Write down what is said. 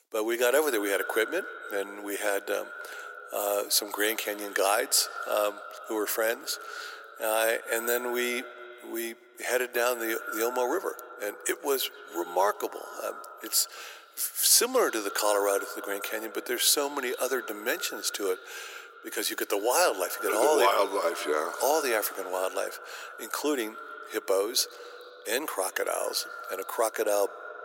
But we got over there. We had equipment, and we had um, uh, some Grand Canyon guides um, who were friends, uh, and then we we. Headed down the the Omo River, and it was remarkable. Um, it's f- similar to the Colorado, the Grand Canyon, but there's so many other dimensions to it because you get the wildlife, you get there's all the, wildlife, the yeah. all the African wildlife, including hippos and crocodiles. And a crocodile